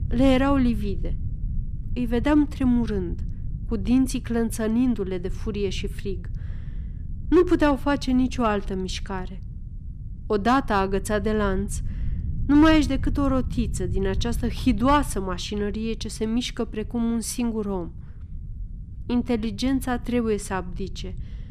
le erau livide. Îi vedeam tremurând, cu dinții clănțănindu-le de furie și frig. Nu puteau face nicio altă mișcare. Odată agățat de lanț, nu mai ești decât o rotiță din această hidoasă mașinărie ce se mișcă precum un singur om. Inteligența trebuie să abdice.